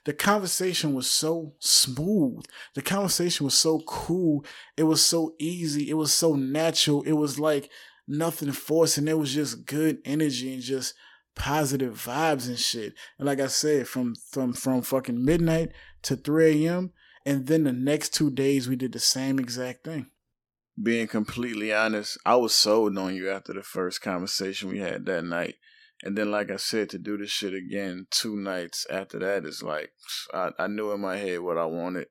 the conversation was so smooth the conversation was so cool it was so easy it was so natural it was like nothing forced and it was just good energy and just positive vibes and shit and like i said from from from fucking midnight to 3am and then the next two days we did the same exact thing being completely honest i was sold on you after the first conversation we had that night and then like i said to do this shit again two nights after that is like i i knew in my head what i wanted